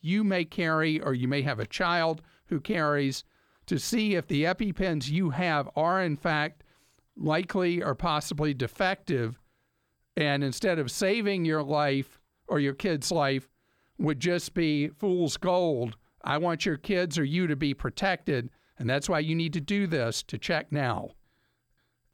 you may carry, or you may have a child who carries, to see if the epipens you have are in fact likely or possibly defective, and instead of saving your life or your kid's life, would just be fool's gold. I want your kids or you to be protected, and that's why you need to do this to check now.